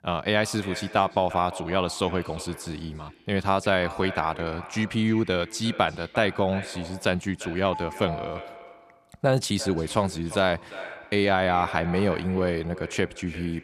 呃 AI 伺服器大爆发主要的受惠公司之一嘛，因为他在回答的 GPU 的基板的代工，其实占据主要的份额。但是其实伟创其实在 AI 啊还没有因为那个 c h a p g p t